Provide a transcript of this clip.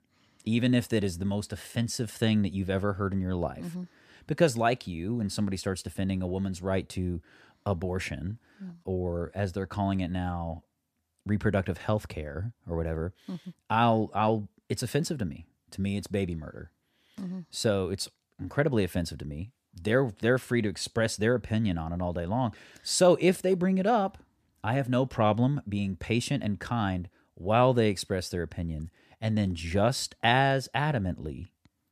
even if it is the most offensive thing that you've ever heard in your life mm-hmm. because like you when somebody starts defending a woman's right to abortion mm-hmm. or as they're calling it now reproductive health care or whatever mm-hmm. I'll, I'll it's offensive to me to me, it's baby murder, mm-hmm. so it's incredibly offensive to me. They're they're free to express their opinion on it all day long. So if they bring it up, I have no problem being patient and kind while they express their opinion, and then just as adamantly